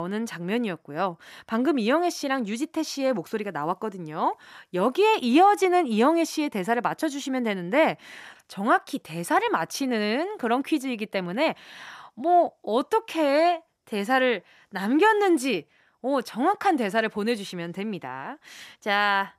장면이었고요. 방금 이영애 씨랑 유지태 씨의 목소리가 나왔거든요. 여기에 이어지는 이영애 씨의 대사를 맞춰주시면 되는데 정확히 대사를 맞히는 그런 퀴즈이기 때문에 뭐 어떻게 대사를 남겼는지 어, 정확한 대사를 보내주시면 됩니다. 자.